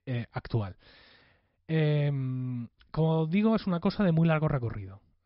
eh, actual. Eh, como digo, es una cosa de muy largo recorrido.